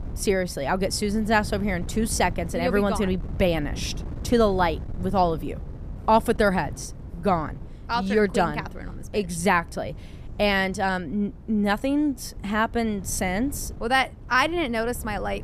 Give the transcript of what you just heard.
seriously i'll get susan's ass over here in two seconds and You'll everyone's be gonna be banished to the light with all of you off with their heads gone I'll you're done Catherine on this bitch. exactly and um, n- nothing's happened since well that i didn't notice my